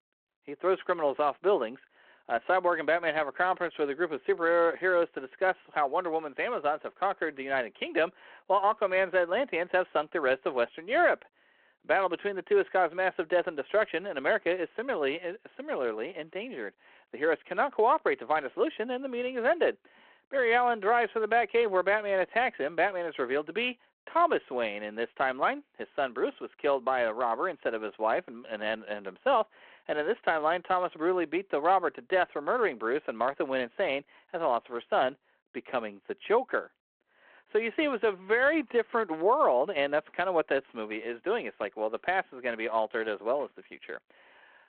he throws criminals off buildings. Uh, Cyborg and Batman have a conference with a group of superheroes to discuss how Wonder Woman's Amazons have conquered the United Kingdom, while Aquaman's Atlanteans have sunk the rest of Western Europe. The battle between the two has caused massive death and destruction, and America is similarly similarly endangered. The heroes cannot cooperate to find a solution, and the meeting is ended. Mary Allen drives to the Batcave where Batman attacks him. Batman is revealed to be Thomas Wayne. In this timeline, his son Bruce was killed by a robber instead of his wife and, and, and himself. And in this timeline, Thomas brutally beat the robber to death for murdering Bruce, and Martha went insane at the loss of her son, becoming the Joker. So you see, it was a very different world, and that's kind of what this movie is doing. It's like, well, the past is going to be altered as well as the future.